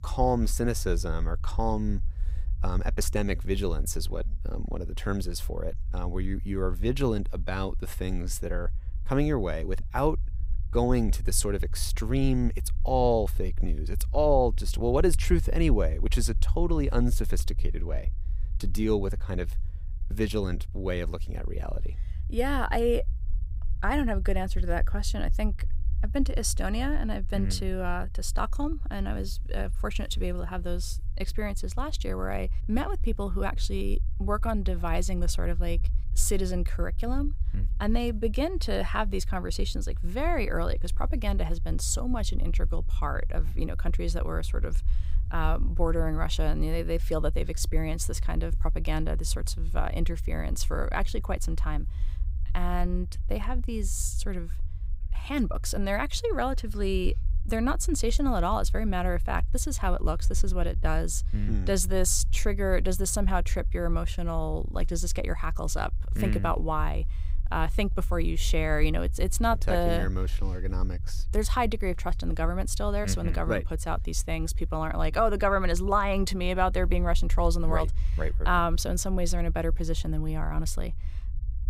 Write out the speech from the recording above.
calm cynicism or calm um, epistemic vigilance? Is what um, one of the terms is for it, uh, where you you are vigilant about the things that are coming your way without going to this sort of extreme. It's all fake news. It's all just well. What is truth anyway? Which is a totally unsophisticated way to deal with a kind of vigilant way of looking at reality. Yeah i I don't have a good answer to that question. I think. I've been to Estonia and I've been mm-hmm. to uh, to Stockholm, and I was uh, fortunate to be able to have those experiences last year, where I met with people who actually work on devising the sort of like citizen curriculum, mm. and they begin to have these conversations like very early because propaganda has been so much an integral part of you know countries that were sort of uh, bordering Russia, and you know, they they feel that they've experienced this kind of propaganda, these sorts of uh, interference for actually quite some time, and they have these sort of Handbooks, and they're actually relatively—they're not sensational at all. It's very matter of fact. This is how it looks. This is what it does. Mm. Does this trigger? Does this somehow trip your emotional? Like, does this get your hackles up? Mm. Think about why. Uh, think before you share. You know, it's—it's it's not Attacking the your emotional ergonomics. There's high degree of trust in the government still there. Mm-hmm. So when the government right. puts out these things, people aren't like, oh, the government is lying to me about there being Russian trolls in the right. world. Right. right, right. Um, so in some ways, they're in a better position than we are, honestly.